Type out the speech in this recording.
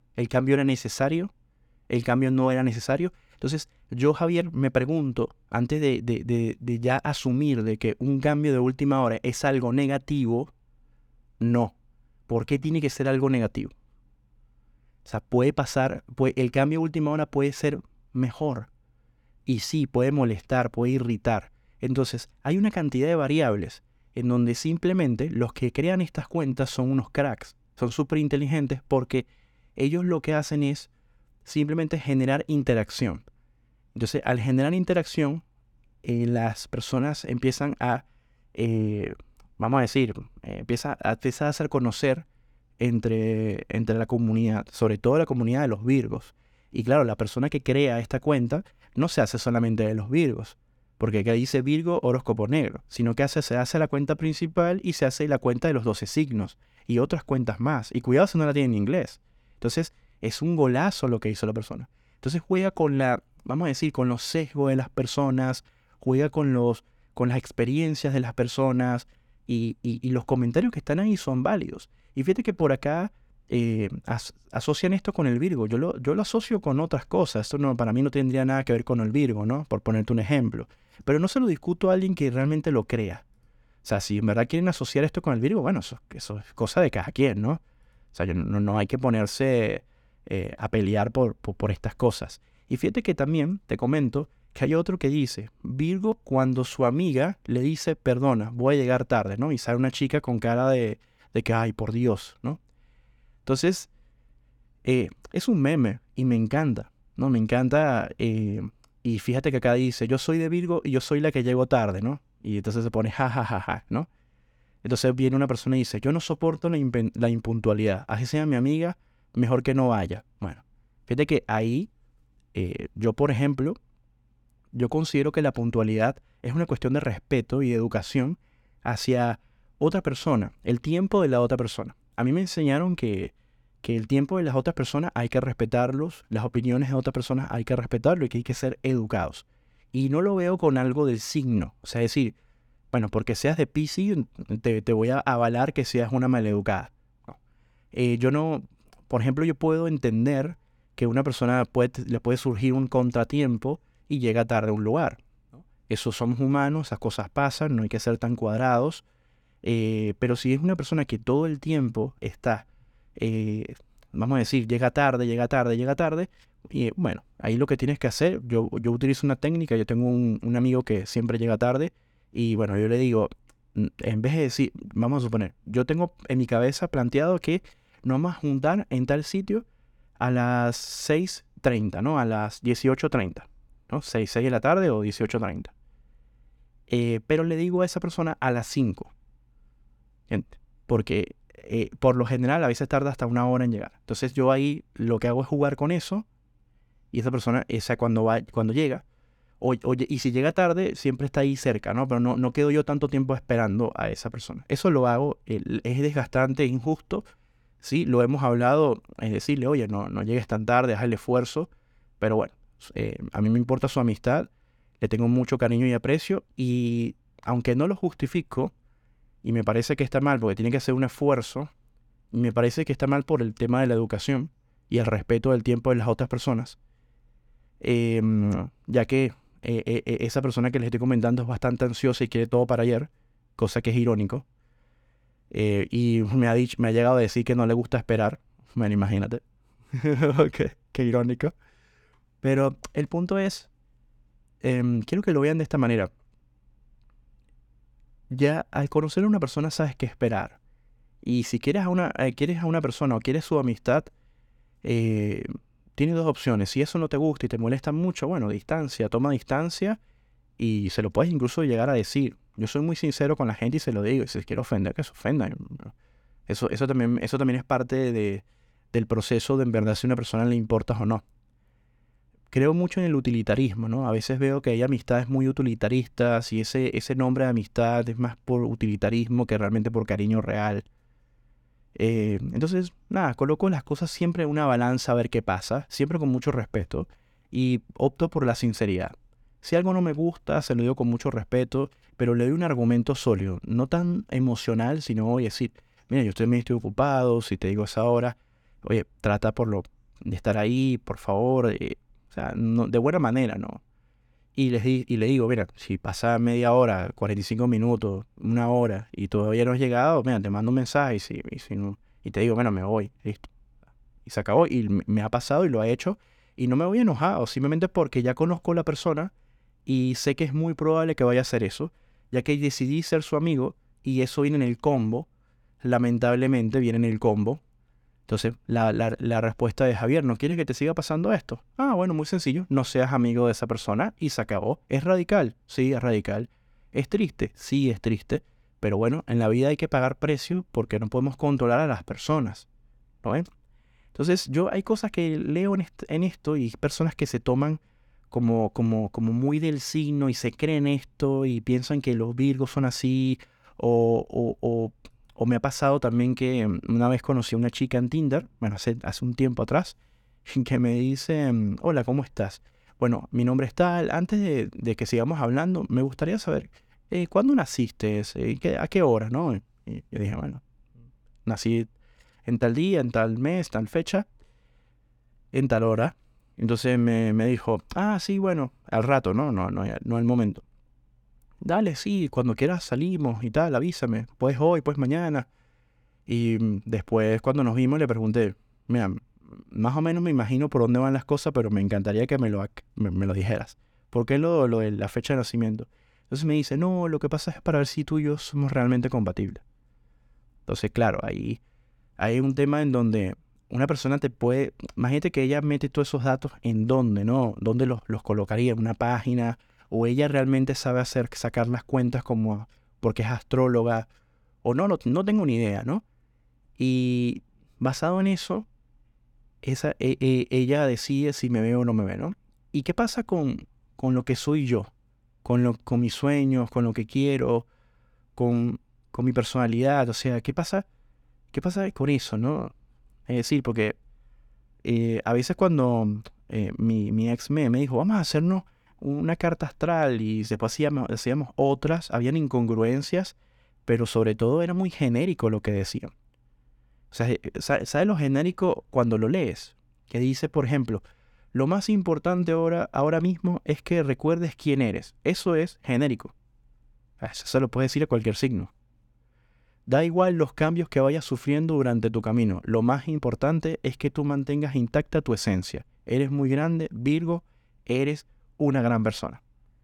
¿El cambio era necesario? ¿El cambio no era necesario? Entonces, yo, Javier, me pregunto, antes de, de, de, de ya asumir de que un cambio de última hora es algo negativo, no. ¿Por qué tiene que ser algo negativo? O sea, puede pasar, puede, el cambio de última hora puede ser mejor. Y sí, puede molestar, puede irritar. Entonces, hay una cantidad de variables en donde simplemente los que crean estas cuentas son unos cracks, son súper inteligentes porque ellos lo que hacen es simplemente generar interacción. Entonces, al generar interacción, eh, las personas empiezan a, eh, vamos a decir, eh, empiezan a, empieza a hacer conocer entre, entre la comunidad, sobre todo la comunidad de los virgos. Y claro, la persona que crea esta cuenta no se hace solamente de los virgos. Porque acá dice Virgo, horóscopo negro, sino que hace, se hace la cuenta principal y se hace la cuenta de los 12 signos y otras cuentas más. Y cuidado si no la tienen en inglés. Entonces, es un golazo lo que hizo la persona. Entonces, juega con la, vamos a decir, con los sesgos de las personas, juega con, los, con las experiencias de las personas y, y, y los comentarios que están ahí son válidos. Y fíjate que por acá eh, as, asocian esto con el Virgo. Yo lo, yo lo asocio con otras cosas. Esto no, para mí no tendría nada que ver con el Virgo, ¿no? por ponerte un ejemplo. Pero no se lo discuto a alguien que realmente lo crea. O sea, si en verdad quieren asociar esto con el Virgo, bueno, eso, eso es cosa de cada quien, ¿no? O sea, no, no hay que ponerse eh, a pelear por, por, por estas cosas. Y fíjate que también, te comento, que hay otro que dice, Virgo cuando su amiga le dice, perdona, voy a llegar tarde, ¿no? Y sale una chica con cara de, de que, ay, por Dios, ¿no? Entonces, eh, es un meme y me encanta, ¿no? Me encanta... Eh, y fíjate que acá dice, yo soy de Virgo y yo soy la que llego tarde, ¿no? Y entonces se pone, jajajaja, ja, ja, ja, ¿no? Entonces viene una persona y dice, yo no soporto la, imp- la impuntualidad. Así sea mi amiga, mejor que no vaya. Bueno, fíjate que ahí, eh, yo por ejemplo, yo considero que la puntualidad es una cuestión de respeto y de educación hacia otra persona, el tiempo de la otra persona. A mí me enseñaron que... Que el tiempo de las otras personas hay que respetarlos, las opiniones de otras personas hay que respetarlo y que hay que ser educados. Y no lo veo con algo de signo. O sea, decir, bueno, porque seas de Piscis te, te voy a avalar que seas una maleducada. No. Eh, yo no, por ejemplo, yo puedo entender que una persona puede, le puede surgir un contratiempo y llega tarde a un lugar. No. Esos somos humanos, esas cosas pasan, no hay que ser tan cuadrados. Eh, pero si es una persona que todo el tiempo está... Eh, vamos a decir, llega tarde, llega tarde, llega tarde. Y bueno, ahí lo que tienes que hacer, yo, yo utilizo una técnica. Yo tengo un, un amigo que siempre llega tarde. Y bueno, yo le digo, en vez de decir, vamos a suponer, yo tengo en mi cabeza planteado que no vamos a juntar en tal sitio a las 6:30, ¿no? A las 18:30, ¿no? 6, 6 de la tarde o 18:30. Eh, pero le digo a esa persona a las 5, gente, ¿sí? porque. Eh, por lo general a veces tarda hasta una hora en llegar entonces yo ahí lo que hago es jugar con eso y esa persona esa cuando va cuando llega o, o, y si llega tarde siempre está ahí cerca no pero no no quedo yo tanto tiempo esperando a esa persona eso lo hago es eh, es desgastante injusto sí lo hemos hablado es decirle oye no no llegues tan tarde haz el esfuerzo pero bueno eh, a mí me importa su amistad le tengo mucho cariño y aprecio y aunque no lo justifico y me parece que está mal, porque tiene que hacer un esfuerzo. Y me parece que está mal por el tema de la educación y el respeto del tiempo de las otras personas. Eh, ya que eh, eh, esa persona que les estoy comentando es bastante ansiosa y quiere todo para ayer, cosa que es irónico. Eh, y me ha, dicho, me ha llegado a decir que no le gusta esperar. Bueno, imagínate. qué, qué irónico. Pero el punto es, eh, quiero que lo vean de esta manera ya al conocer a una persona sabes qué esperar y si quieres a una eh, quieres a una persona o quieres su amistad eh, tienes dos opciones si eso no te gusta y te molesta mucho bueno distancia toma distancia y se lo puedes incluso llegar a decir yo soy muy sincero con la gente y se lo digo si es quiero ofender que se ofenda eso también es parte de, del proceso de en verdad si a una persona le importas o no Creo mucho en el utilitarismo, ¿no? A veces veo que hay amistades muy utilitaristas y ese, ese nombre de amistad es más por utilitarismo que realmente por cariño real. Eh, entonces, nada, coloco las cosas siempre en una balanza a ver qué pasa, siempre con mucho respeto y opto por la sinceridad. Si algo no me gusta, se lo digo con mucho respeto, pero le doy un argumento sólido, no tan emocional, sino voy decir: Mira, yo estoy muy ocupado, si te digo esa hora, oye, trata por lo de estar ahí, por favor. Eh, no, de buena manera, ¿no? Y, les, y le digo, mira, si pasa media hora, 45 minutos, una hora y todavía no has llegado, mira, te mando un mensaje y, y, y te digo, bueno, me voy. ¿listo? Y se acabó y me ha pasado y lo ha hecho y no me voy enojado, simplemente porque ya conozco a la persona y sé que es muy probable que vaya a hacer eso, ya que decidí ser su amigo y eso viene en el combo, lamentablemente viene en el combo. Entonces, la, la, la respuesta de Javier, ¿no quieres que te siga pasando esto? Ah, bueno, muy sencillo. No seas amigo de esa persona y se acabó. Es radical. Sí, es radical. Es triste. Sí, es triste. Pero bueno, en la vida hay que pagar precio porque no podemos controlar a las personas. ¿lo ven? Entonces, yo hay cosas que leo en, este, en esto y personas que se toman como, como, como muy del signo y se creen esto y piensan que los Virgos son así. O, o. o o me ha pasado también que una vez conocí a una chica en Tinder, bueno, hace, hace un tiempo atrás, que me dice, hola, ¿cómo estás? Bueno, mi nombre es tal. Antes de, de que sigamos hablando, me gustaría saber, eh, ¿cuándo naciste? Eh, qué, ¿A qué hora? ¿no? Y yo dije, bueno, nací en tal día, en tal mes, tal fecha, en tal hora. Entonces me, me dijo, ah, sí, bueno, al rato, no, no, no, no, no al momento. Dale, sí, cuando quieras salimos y tal, avísame. Puedes hoy, pues mañana. Y después cuando nos vimos le pregunté, mira, más o menos me imagino por dónde van las cosas, pero me encantaría que me lo, me, me lo dijeras. Porque qué lo de la fecha de nacimiento? Entonces me dice, no, lo que pasa es para ver si tú y yo somos realmente compatibles. Entonces, claro, ahí hay un tema en donde una persona te puede, imagínate que ella mete todos esos datos en dónde, ¿no? ¿Dónde los, los colocaría? ¿En una página? ¿O ella realmente sabe hacer, sacar las cuentas como porque es astróloga? O no, no tengo ni idea, ¿no? Y basado en eso, esa, ella decide si me ve o no me ve, ¿no? ¿Y qué pasa con, con lo que soy yo? ¿Con, lo, ¿Con mis sueños? ¿Con lo que quiero? ¿Con, con mi personalidad? O sea, ¿qué pasa, ¿qué pasa con eso, no? Es decir, porque eh, a veces cuando eh, mi, mi ex me, me dijo, vamos a hacernos, una carta astral y decíamos hacíamos otras, habían incongruencias, pero sobre todo era muy genérico lo que decían. O sea, ¿sabe lo genérico cuando lo lees? Que dice, por ejemplo, lo más importante ahora, ahora mismo es que recuerdes quién eres. Eso es genérico. Eso se lo puede decir a cualquier signo. Da igual los cambios que vayas sufriendo durante tu camino. Lo más importante es que tú mantengas intacta tu esencia. Eres muy grande, Virgo, eres una gran persona